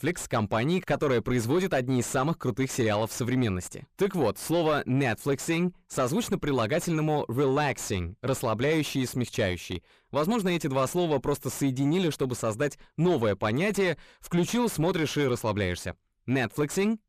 компании, которая производит одни из самых крутых сериалов современности. Так вот, слово Netflixing созвучно прилагательному relaxing, расслабляющий и смягчающий. Возможно, эти два слова просто соединили, чтобы создать новое понятие ⁇ включил, смотришь и расслабляешься ⁇ Netflixing